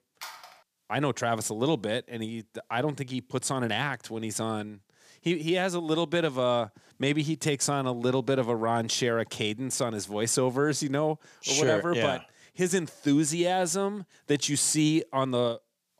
i know travis a little bit and he i don't think he puts on an act when he's on he, he has a little bit of a maybe he takes on a little bit of a ron shira cadence on his voiceovers you know or sure, whatever yeah. but his enthusiasm that you see on the,